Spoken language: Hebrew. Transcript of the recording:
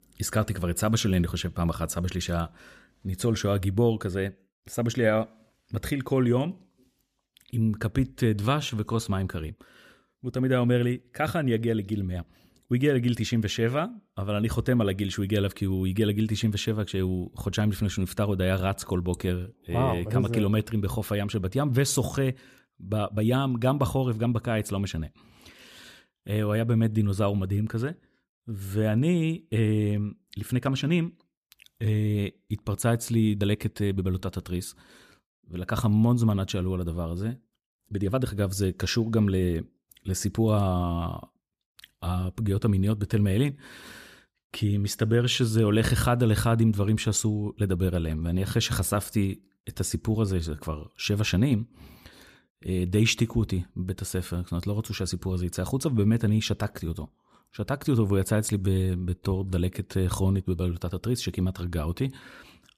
כבר את סבא שלי, אני חושב, פעם אחת, סבא שלי שהיה ניצול שואה גיבור כזה, סבא שלי היה מתחיל כל יום עם כפית דבש וכוס מים קרים. הוא תמיד היה אומר לי, ככה אני אגיע לגיל 100. הוא הגיע לגיל 97, אבל אני חותם על הגיל שהוא הגיע אליו, כי הוא הגיע לגיל 97 כשהוא, חודשיים לפני שהוא נפטר, עוד היה רץ כל בוקר וואו, כמה וזה... קילומטרים בחוף הים של בת ים, ושוחה ב- בים, גם בחורף, גם בקיץ, לא משנה. הוא היה באמת דינוזאור מדהים כזה. ואני לפני כמה שנים התפרצה אצלי דלקת בבלוטת התריס ולקח המון זמן עד שעלו על הדבר הזה. בדיעבד דרך אגב זה קשור גם לסיפור הפגיעות המיניות בתל מאלין, כי מסתבר שזה הולך אחד על אחד עם דברים שאסור לדבר עליהם ואני אחרי שחשפתי את הסיפור הזה שזה כבר 7 שנים, די שתיקו אותי בבית הספר, זאת אומרת לא רצו שהסיפור הזה יצא החוצה ובאמת אני שתקתי אותו. שתקתי אותו והוא יצא אצלי בתור דלקת כרונית בבעלותת התריס שכמעט רגע אותי.